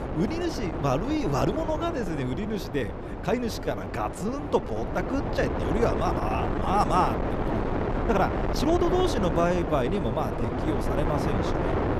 売り主、悪い悪者がですね、売り主で、買い主からガツンとぼったくっちゃえってよりは、まあまあ、まあまあってことなんじゃないだから素人同士の売買にもまあ適用されませんしね